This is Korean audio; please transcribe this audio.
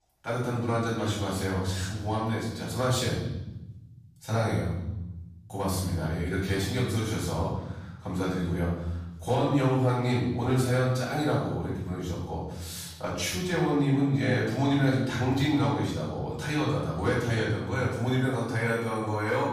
따뜻한 물한잔 마시고 가세요참 고맙네, 진짜. 선아씨. 사랑해요. 고맙습니다. 예, 이렇게 신경 써주셔서 감사드리고요. 권영환님 오늘 사연 짱이라고 이렇게 보내주셨고, 아, 추재원님은 이제 예, 부모님이랑 지금 당진 가고 계시다고, 타이어드 하다고, 왜 타이어드 한 거예요? 부모님이랑 가서 타이어드 한 거예요?